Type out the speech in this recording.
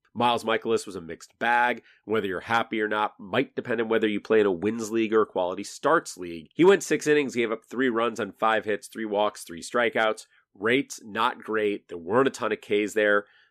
Miles Michaelis was a mixed bag. Whether you're happy or not might depend on whether you play in a wins league or a quality starts league. He went six innings, gave up three runs on five hits, three walks, three strikeouts. Rates not great. There weren't a ton of K's there.